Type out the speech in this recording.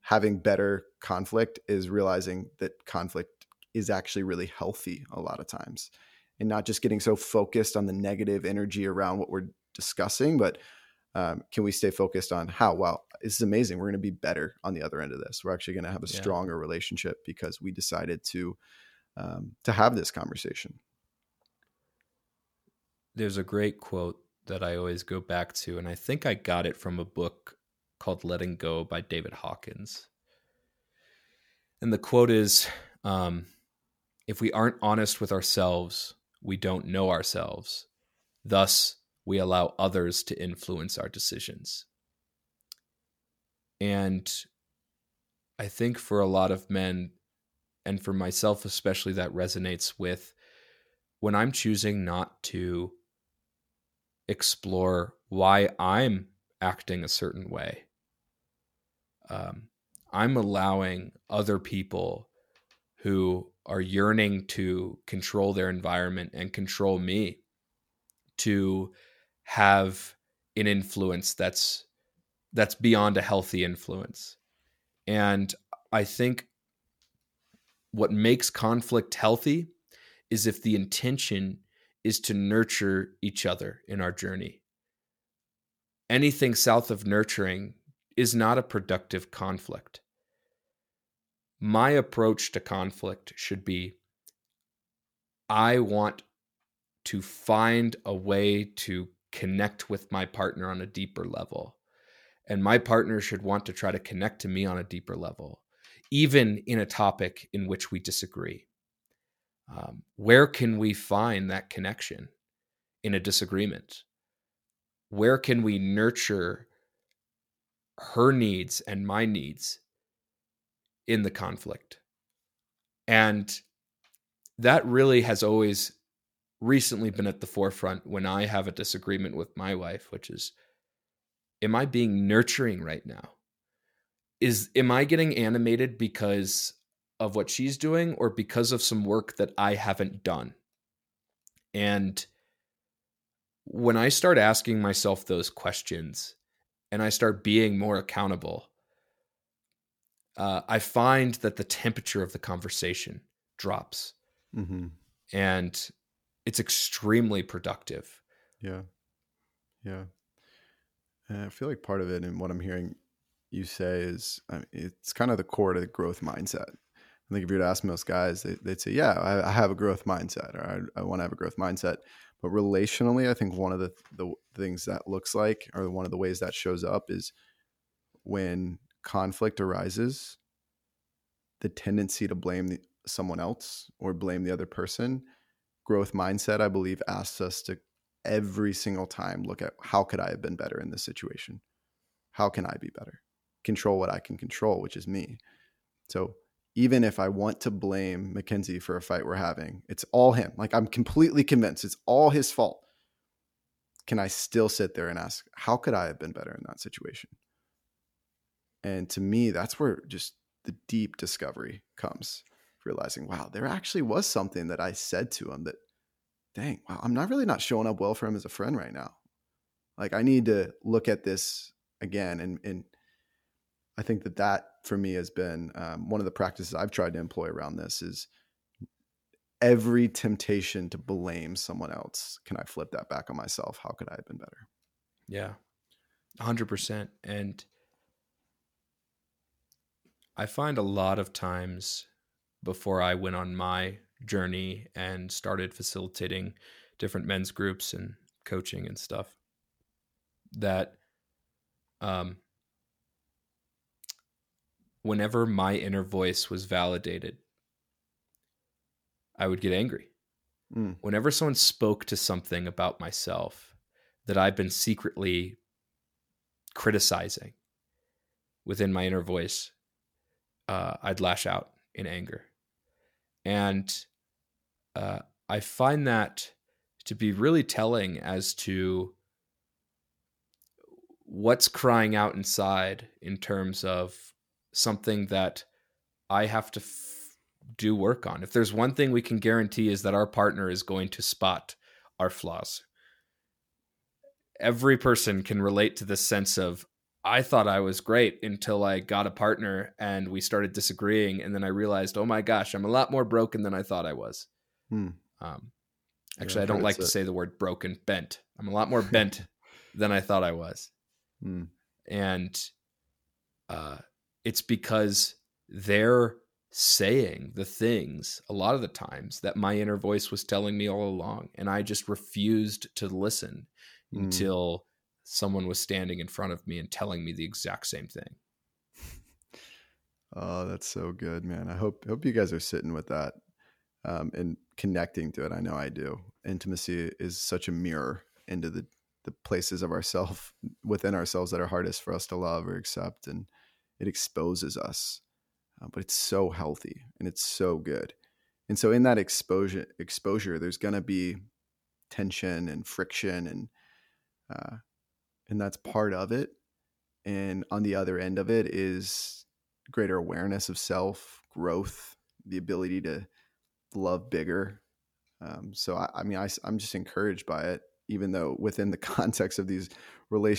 having better conflict is realizing that conflict is actually really healthy a lot of times, and not just getting so focused on the negative energy around what we're discussing. But um, can we stay focused on how? Well, it's amazing. We're going to be better on the other end of this. We're actually going to have a yeah. stronger relationship because we decided to um, to have this conversation. There's a great quote that I always go back to, and I think I got it from a book. Called Letting Go by David Hawkins. And the quote is um, If we aren't honest with ourselves, we don't know ourselves. Thus, we allow others to influence our decisions. And I think for a lot of men, and for myself especially, that resonates with when I'm choosing not to explore why I'm acting a certain way. Um, I'm allowing other people who are yearning to control their environment and control me to have an influence that's that's beyond a healthy influence. And I think what makes conflict healthy is if the intention is to nurture each other in our journey. Anything south of nurturing. Is not a productive conflict. My approach to conflict should be I want to find a way to connect with my partner on a deeper level. And my partner should want to try to connect to me on a deeper level, even in a topic in which we disagree. Um, where can we find that connection in a disagreement? Where can we nurture? her needs and my needs in the conflict and that really has always recently been at the forefront when i have a disagreement with my wife which is am i being nurturing right now is am i getting animated because of what she's doing or because of some work that i haven't done and when i start asking myself those questions and i start being more accountable uh, i find that the temperature of the conversation drops mm-hmm. and it's extremely productive yeah yeah and i feel like part of it and what i'm hearing you say is I mean, it's kind of the core of the growth mindset i think if you were to ask most guys they'd say yeah i have a growth mindset or i want to have a growth mindset but relationally, I think one of the, the things that looks like, or one of the ways that shows up, is when conflict arises, the tendency to blame the, someone else or blame the other person. Growth mindset, I believe, asks us to every single time look at how could I have been better in this situation? How can I be better? Control what I can control, which is me. So, even if i want to blame mckenzie for a fight we're having it's all him like i'm completely convinced it's all his fault can i still sit there and ask how could i have been better in that situation and to me that's where just the deep discovery comes realizing wow there actually was something that i said to him that dang wow, i'm not really not showing up well for him as a friend right now like i need to look at this again and and i think that that for me has been um, one of the practices I've tried to employ around this is every temptation to blame someone else can I flip that back on myself? How could I have been better? yeah, a hundred percent and I find a lot of times before I went on my journey and started facilitating different men's groups and coaching and stuff that um Whenever my inner voice was validated, I would get angry. Mm. Whenever someone spoke to something about myself that I've been secretly criticizing within my inner voice, uh, I'd lash out in anger. And uh, I find that to be really telling as to what's crying out inside in terms of. Something that I have to f- do work on. If there's one thing we can guarantee is that our partner is going to spot our flaws. Every person can relate to the sense of, I thought I was great until I got a partner and we started disagreeing. And then I realized, oh my gosh, I'm a lot more broken than I thought I was. Hmm. Um, actually, yeah, I don't like it. to say the word broken, bent. I'm a lot more bent than I thought I was. Hmm. And, uh, it's because they're saying the things a lot of the times that my inner voice was telling me all along. And I just refused to listen mm. until someone was standing in front of me and telling me the exact same thing. oh, that's so good, man. I hope hope you guys are sitting with that um, and connecting to it. I know I do. Intimacy is such a mirror into the, the places of ourselves within ourselves that are hardest for us to love or accept and it exposes us, uh, but it's so healthy and it's so good. And so, in that exposure, exposure, there's going to be tension and friction, and uh, and that's part of it. And on the other end of it is greater awareness of self, growth, the ability to love bigger. Um, so, I, I mean, I, I'm just encouraged by it, even though within the context of these